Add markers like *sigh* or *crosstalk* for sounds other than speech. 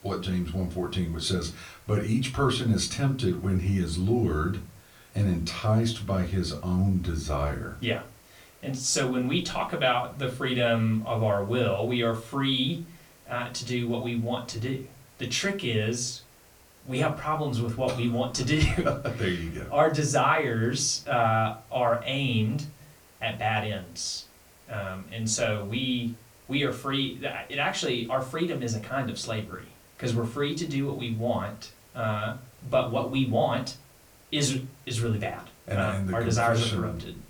what James one fourteen which says, but each person is tempted when he is lured and enticed by his own desire, yeah, and so when we talk about the freedom of our will, we are free. Uh, to do what we want to do, the trick is we have problems with what we want to do. *laughs* there you go. Our desires uh, are aimed at bad ends, um, and so we we are free. It actually, our freedom is a kind of slavery because we're free to do what we want, uh, but what we want is is really bad. And, uh, and the our desires are corrupted.